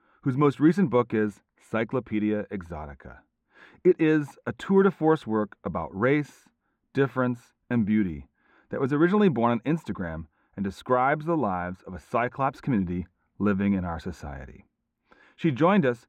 Whose most recent book is Cyclopedia Exotica? It is a tour de force work about race, difference, and beauty that was originally born on Instagram and describes the lives of a cyclops community living in our society. She joined us